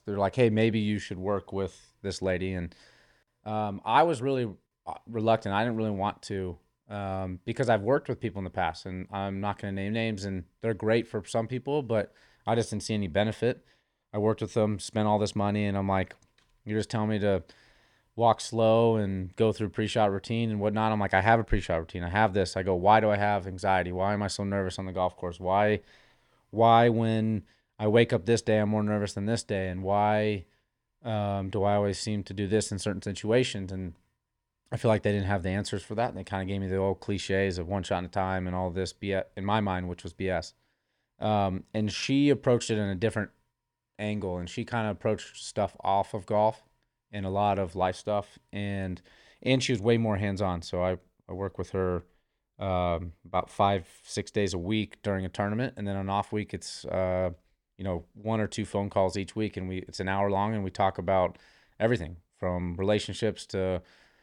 They're like, hey, maybe you should work with this lady. And um, I was really reluctant. I didn't really want to um, because I've worked with people in the past and I'm not gonna name names and they're great for some people, but I just didn't see any benefit. I worked with them, spent all this money, and I'm like, you are just telling me to walk slow and go through pre-shot routine and whatnot. I'm like, I have a pre-shot routine. I have this. I go, why do I have anxiety? Why am I so nervous on the golf course? Why, why when I wake up this day, I'm more nervous than this day, and why um, do I always seem to do this in certain situations? And I feel like they didn't have the answers for that, and they kind of gave me the old cliches of one shot at a time and all this. Be in my mind, which was BS. Um, and she approached it in a different angle and she kind of approached stuff off of golf and a lot of life stuff and and she was way more hands on so I, I work with her um, about five six days a week during a tournament and then on off week it's uh, you know one or two phone calls each week and we it's an hour long and we talk about everything from relationships to